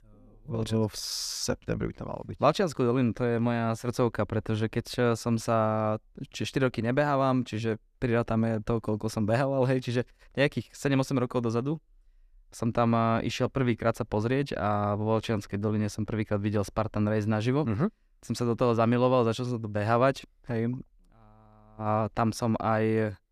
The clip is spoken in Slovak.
Velo v, v by to malo byť. Dolinu, to je moja srdcovka, pretože keď som sa, či 4 roky nebehávam, čiže prirátame to, koľko som behával, hej, čiže nejakých 7-8 rokov dozadu som tam išiel prvýkrát sa pozrieť a vo doline som prvýkrát videl Spartan Race naživo, uh-huh. som sa do toho zamiloval, začal som to behávať, hej, a tam som aj